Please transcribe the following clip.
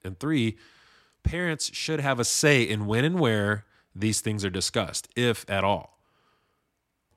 And three, parents should have a say in when and where these things are discussed, if at all.